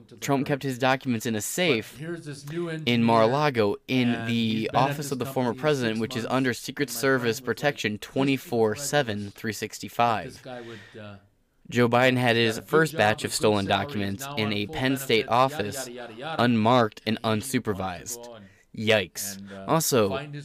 Trump kept his documents in a safe. In Mar Lago, in the office of the former president, which is under Secret Service protection 24 365. Joe Biden had his first batch of stolen documents in a Penn State office, unmarked and unsupervised. Yikes. Also,